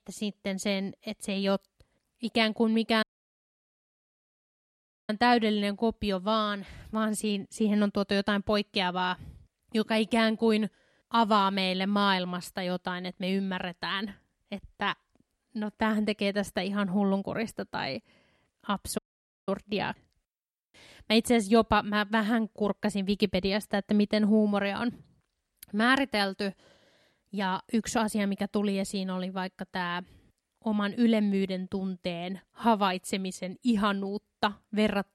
sitten sen, että se ei ole ikään kuin mikään täydellinen kopio, vaan, vaan siin, siihen on tuotu jotain poikkeavaa, joka ikään kuin avaa meille maailmasta jotain, että me ymmärretään, että no tämähän tekee tästä ihan hullunkurista tai absurdia. Mä itse asiassa jopa mä vähän kurkkasin Wikipediasta, että miten huumoria on määritelty. Ja yksi asia, mikä tuli esiin, oli vaikka tämä oman ylemmyyden tunteen havaitsemisen ihanuutta